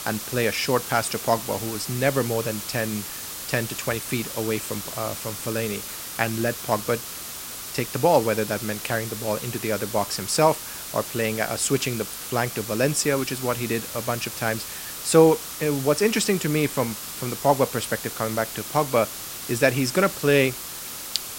and play a short pass to Pogba, who was never more than 10, 10 to 20 feet away from uh, from Fellaini, and let Pogba. Take the ball, whether that meant carrying the ball into the other box himself or playing, uh, switching the flank to Valencia, which is what he did a bunch of times. So, uh, what's interesting to me from from the Pogba perspective, coming back to Pogba, is that he's going to play